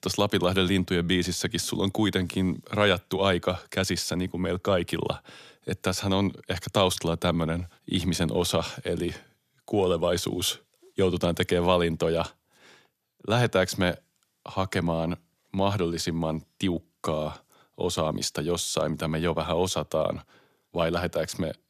tuossa Lapinlahden lintujen biisissäkin sulla on kuitenkin rajattu aika käsissä niin kuin meillä kaikilla. Että on ehkä taustalla tämmöinen ihmisen osa, eli kuolevaisuus, joudutaan tekemään valintoja. Lähdetäänkö me hakemaan mahdollisimman tiukkaa osaamista jossain, mitä me jo vähän osataan, vai lähdetäänkö me